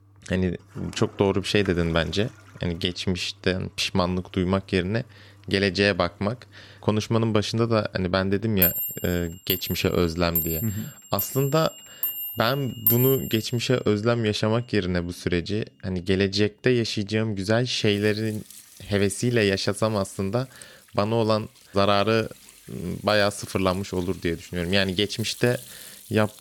hani çok doğru bir şey dedin bence. Yani geçmişten pişmanlık duymak yerine geleceğe bakmak. Konuşmanın başında da hani ben dedim ya geçmişe özlem diye. Hı hı. Aslında ben bunu geçmişe özlem yaşamak yerine bu süreci hani gelecekte yaşayacağım güzel şeylerin hevesiyle yaşasam aslında bana olan zararı bayağı sıfırlanmış olur diye düşünüyorum. Yani geçmişte